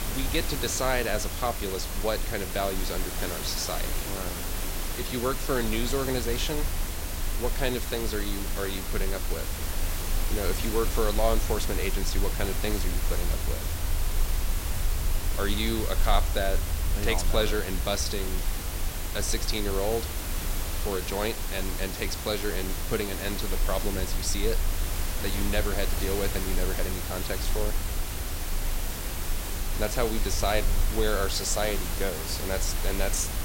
we get to decide as a populace what kind of values underpin our society right if you work for a news organization what kind of things are you are you putting up with you know, if you work for a law enforcement agency, what kind of things are you putting up with? Are you a cop that they takes pleasure it. in busting a 16-year-old for a joint and and takes pleasure in putting an end to the problem as you see it that you never had to deal with and you never had any context for? And that's how we decide where our society goes and that's and that's